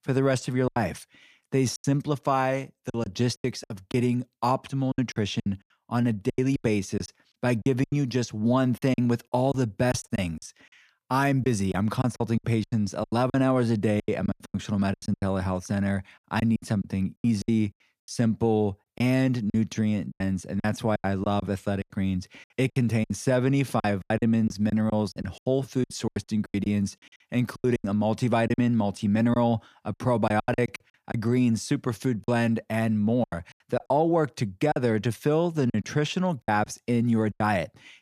for the rest of your life. They simplify the logistics of getting optimal nutrition on a daily basis by giving you just one thing with all the best things. I'm busy. I'm consulting patients 11 hours a day at my functional medicine telehealth center. I need something easy, simple, and nutrient dense. And that's why I love athletic greens. It contains 75 vitamins, minerals, and whole food sourced ingredients, including a multivitamin, multimineral, a probiotic, a green superfood blend, and more that all work together to fill the nutritional gaps in your diet,